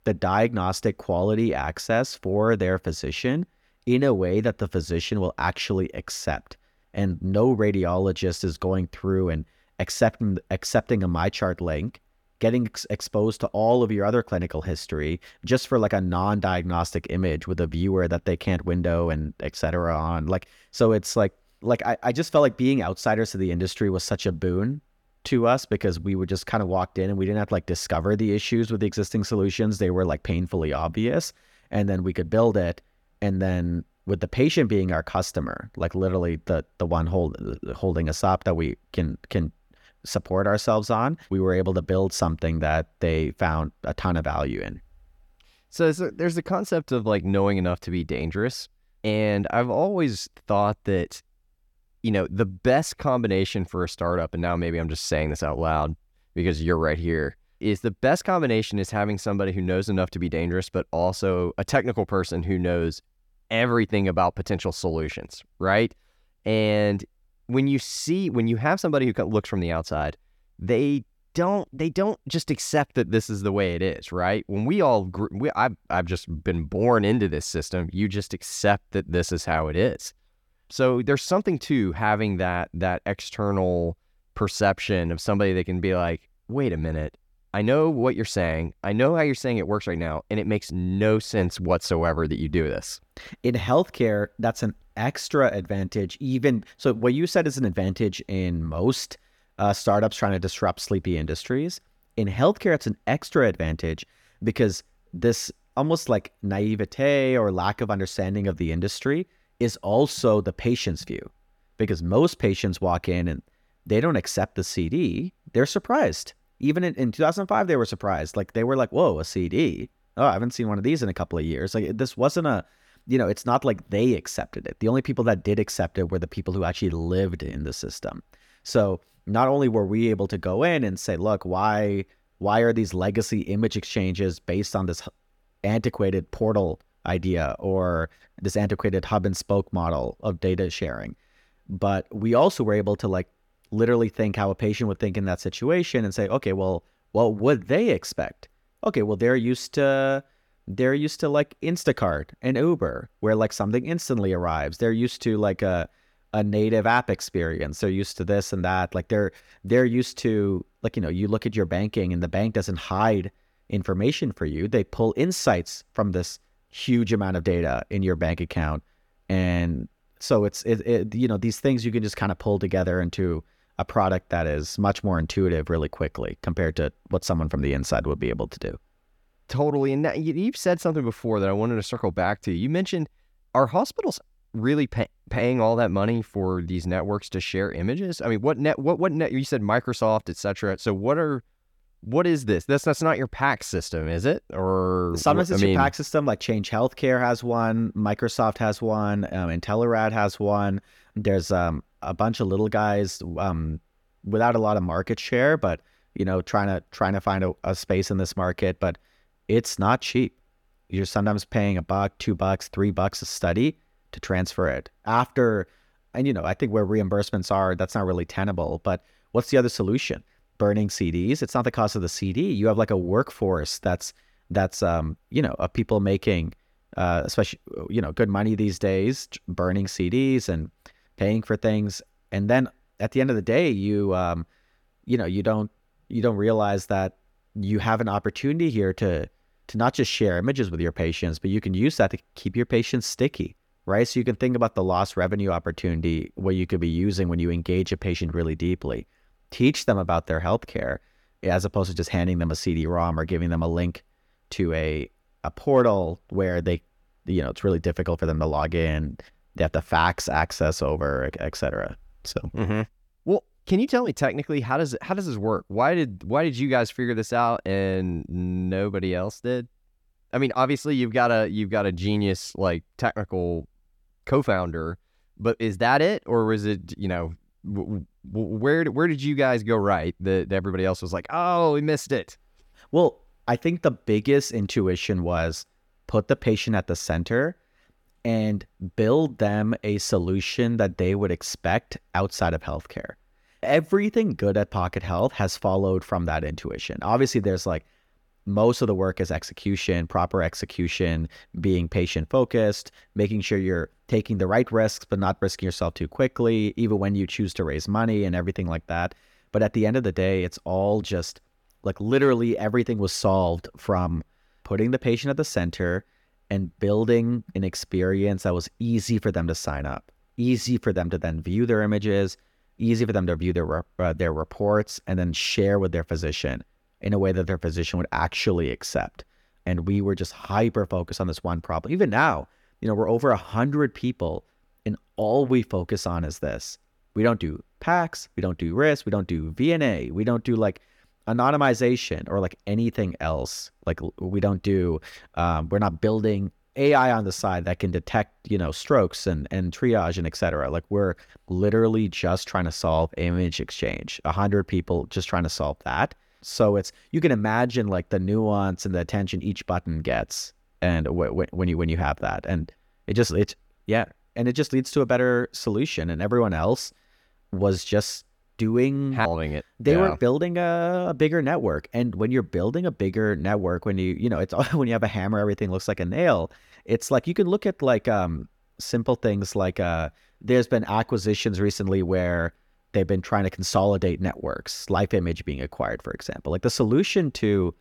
the diagnostic quality access for their physician in a way that the physician will actually accept and no radiologist is going through and accepting accepting a my chart link getting ex- exposed to all of your other clinical history just for like a non-diagnostic image with a viewer that they can't window and et cetera on like so it's like like I, I just felt like being outsiders to the industry was such a boon to us because we were just kind of walked in and we didn't have to like discover the issues with the existing solutions they were like painfully obvious and then we could build it and then with the patient being our customer like literally the the one hold, holding us up that we can can Support ourselves on, we were able to build something that they found a ton of value in. So there's a there's the concept of like knowing enough to be dangerous. And I've always thought that, you know, the best combination for a startup, and now maybe I'm just saying this out loud because you're right here, is the best combination is having somebody who knows enough to be dangerous, but also a technical person who knows everything about potential solutions. Right. And when you see when you have somebody who looks from the outside they don't they don't just accept that this is the way it is right when we all we, I've, I've just been born into this system you just accept that this is how it is so there's something to having that that external perception of somebody that can be like wait a minute I know what you're saying. I know how you're saying it works right now, and it makes no sense whatsoever that you do this. In healthcare, that's an extra advantage. Even so, what you said is an advantage in most uh, startups trying to disrupt sleepy industries. In healthcare, it's an extra advantage because this almost like naivete or lack of understanding of the industry is also the patient's view because most patients walk in and they don't accept the CD, they're surprised even in, in 2005 they were surprised like they were like whoa a cd oh i haven't seen one of these in a couple of years like this wasn't a you know it's not like they accepted it the only people that did accept it were the people who actually lived in the system so not only were we able to go in and say look why why are these legacy image exchanges based on this antiquated portal idea or this antiquated hub and spoke model of data sharing but we also were able to like Literally think how a patient would think in that situation and say, okay, well, well, would they expect? Okay, well, they're used to they're used to like Instacart and Uber, where like something instantly arrives. They're used to like a a native app experience. They're used to this and that. Like they're they're used to like you know, you look at your banking and the bank doesn't hide information for you. They pull insights from this huge amount of data in your bank account, and so it's it, it, you know these things you can just kind of pull together into. A product that is much more intuitive really quickly compared to what someone from the inside would be able to do. Totally. And you've said something before that I wanted to circle back to. You mentioned, are hospitals really pay, paying all that money for these networks to share images? I mean, what net, what, what net, you said Microsoft, et cetera. So what are, what is this? That's, that's not your PAC system, is it? Or some of this your mean, PAC system, like Change Healthcare has one, Microsoft has one, um, Intellirad has one. There's, um, a bunch of little guys um, without a lot of market share, but you know, trying to trying to find a, a space in this market. But it's not cheap. You're sometimes paying a buck, two bucks, three bucks a study to transfer it. After, and you know, I think where reimbursements are, that's not really tenable. But what's the other solution? Burning CDs. It's not the cost of the CD. You have like a workforce that's that's um, you know, of people making uh, especially you know, good money these days. Burning CDs and. Paying for things, and then at the end of the day, you, um, you know, you don't, you don't realize that you have an opportunity here to, to not just share images with your patients, but you can use that to keep your patients sticky, right? So you can think about the lost revenue opportunity what you could be using when you engage a patient really deeply, teach them about their healthcare, as opposed to just handing them a CD-ROM or giving them a link to a, a portal where they, you know, it's really difficult for them to log in. They have the fax access over et cetera. So, mm-hmm. well, can you tell me technically how does it, how does this work? Why did why did you guys figure this out and nobody else did? I mean, obviously you've got a you've got a genius like technical co founder, but is that it or was it you know where where did you guys go right that everybody else was like oh we missed it? Well, I think the biggest intuition was put the patient at the center. And build them a solution that they would expect outside of healthcare. Everything good at Pocket Health has followed from that intuition. Obviously, there's like most of the work is execution, proper execution, being patient focused, making sure you're taking the right risks, but not risking yourself too quickly, even when you choose to raise money and everything like that. But at the end of the day, it's all just like literally everything was solved from putting the patient at the center and building an experience that was easy for them to sign up easy for them to then view their images easy for them to view their uh, their reports and then share with their physician in a way that their physician would actually accept and we were just hyper focused on this one problem even now you know we're over a 100 people and all we focus on is this we don't do packs we don't do risk we don't do vna we don't do like Anonymization, or like anything else, like we don't do, um, we're not building AI on the side that can detect, you know, strokes and and triage and etc. Like we're literally just trying to solve image exchange. A hundred people just trying to solve that. So it's you can imagine like the nuance and the attention each button gets, and w- w- when you when you have that, and it just it yeah, and it just leads to a better solution. And everyone else was just doing having it. They yeah. were building a, a bigger network and when you're building a bigger network when you you know it's all, when you have a hammer everything looks like a nail. It's like you can look at like um simple things like uh there's been acquisitions recently where they've been trying to consolidate networks. Life Image being acquired for example. Like the solution to